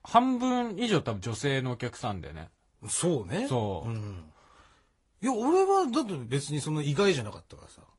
半分以上多分女性のお客さんでねそうねそう、うん、いや俺はだって別にその意外じゃなかったからさ